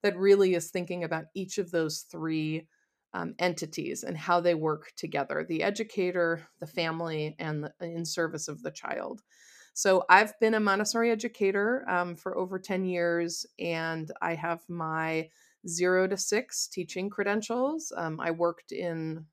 that really is thinking about each of those three um, entities and how they work together the educator, the family, and the, in service of the child. So I've been a Montessori educator um, for over 10 years, and I have my zero to six teaching credentials um, i worked in